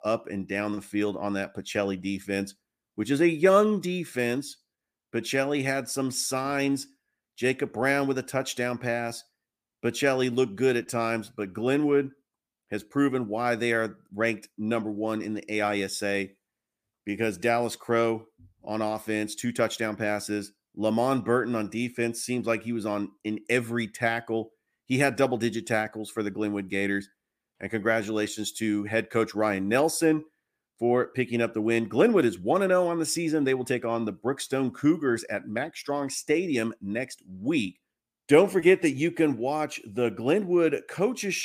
up and down the field on that pacelli defense which is a young defense pacelli had some signs jacob brown with a touchdown pass pacelli looked good at times but glenwood has proven why they are ranked number one in the aisa because dallas crow on offense two touchdown passes lamon burton on defense seems like he was on in every tackle he had double digit tackles for the glenwood gators and congratulations to head coach ryan nelson for picking up the win glenwood is 1-0 on the season they will take on the brookstone cougars at max strong stadium next week don't forget that you can watch the Glenwood Coaches